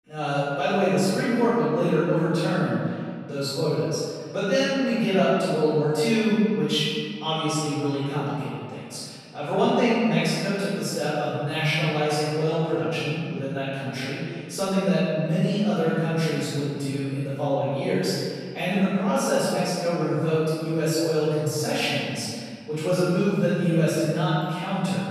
Uh, by the way, the Supreme Court would later overturn those quotas. But then we get up to World War II, which obviously really complicated things. Uh, for one thing, Mexico took the step of nationalizing oil production within that country, something that many other countries would do in the following years. And in the process, Mexico revoked U.S. oil concessions, which was a move that the U.S. did not counter.